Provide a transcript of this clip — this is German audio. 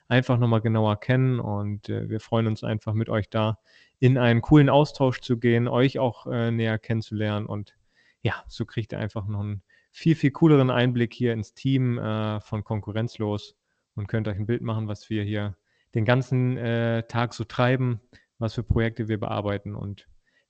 einfach nochmal genauer kennen. Und äh, wir freuen uns einfach mit euch da in einen coolen Austausch zu gehen, euch auch äh, näher kennenzulernen. Und ja, so kriegt ihr einfach noch einen viel, viel cooleren Einblick hier ins Team äh, von Konkurrenzlos und könnt euch ein Bild machen, was wir hier... Den ganzen äh, Tag so treiben, was für Projekte wir bearbeiten und